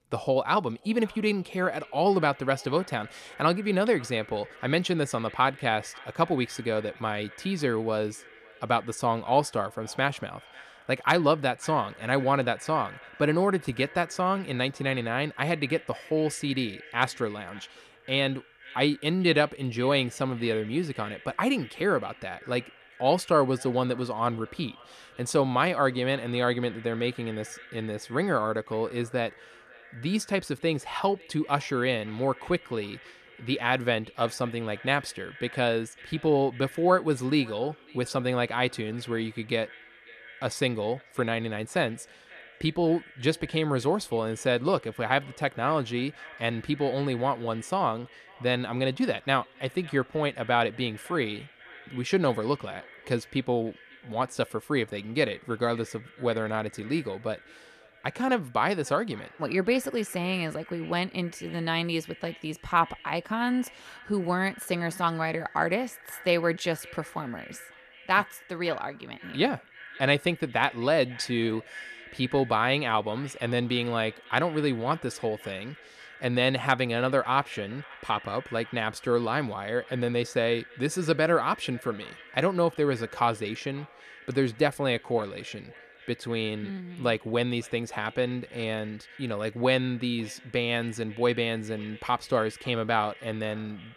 the whole album, even if you didn't care at all about the rest of O Town. And I'll give you another example. I mentioned this on the podcast a couple weeks ago that my teaser was about the song All Star from Smash Mouth. Like I love that song and I wanted that song. But in order to get that song in nineteen ninety nine, I had to get the whole CD, Astro Lounge. And I ended up enjoying some of the other music on it, but I didn't care about that. Like All Star was the one that was on repeat. And so my argument and the argument that they're making in this in this ringer article is that these types of things helped to usher in more quickly the advent of something like Napster, because people before it was legal with something like iTunes, where you could get a single for 99 cents, people just became resourceful and said, Look, if we have the technology and people only want one song, then I'm going to do that. Now, I think your point about it being free, we shouldn't overlook that because people want stuff for free if they can get it, regardless of whether or not it's illegal. But I kind of buy this argument. What you're basically saying is like we went into the 90s with like these pop icons who weren't singer, songwriter, artists, they were just performers. That's the real argument here. Yeah and i think that that led to people buying albums and then being like i don't really want this whole thing and then having another option pop up like napster or limewire and then they say this is a better option for me i don't know if there is a causation but there's definitely a correlation between mm-hmm. like when these things happened and, you know, like when these bands and boy bands and pop stars came about and then